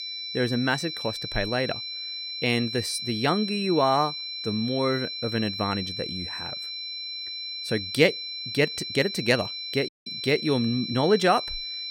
there is a massive cost to pay later. And the the younger you are, the more of an advantage that you have. So get get get it together. Get get your knowledge up.